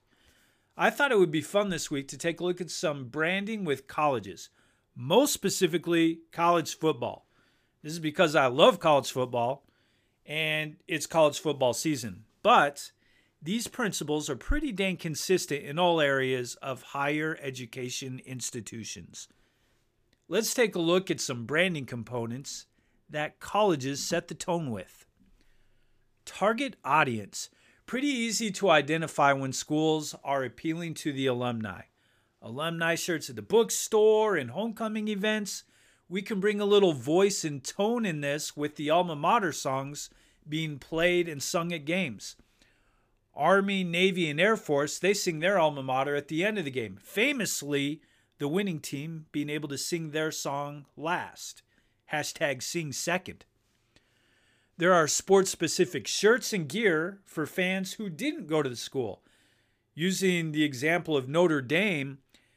I thought it would be fun this week to take a look at some branding with colleges, most specifically college football. This is because I love college football and it's college football season, but these principles are pretty dang consistent in all areas of higher education institutions. Let's take a look at some branding components that colleges set the tone with target audience. Pretty easy to identify when schools are appealing to the alumni. Alumni shirts at the bookstore and homecoming events. We can bring a little voice and tone in this with the alma mater songs being played and sung at games. Army, Navy, and Air Force, they sing their alma mater at the end of the game. Famously, the winning team being able to sing their song last. Hashtag sing second. There are sports specific shirts and gear for fans who didn't go to the school. Using the example of Notre Dame,